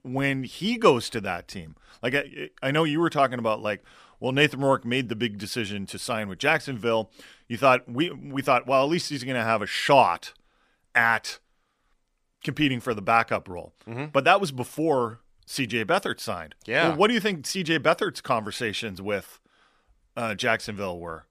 when he goes to that team, like I, I know you were talking about, like, well, Nathan Rourke made the big decision to sign with Jacksonville. You thought we we thought well at least he's going to have a shot at competing for the backup role, mm-hmm. but that was before C.J. Beathard signed. Yeah, well, what do you think C.J. Beathard's conversations with uh, Jacksonville were?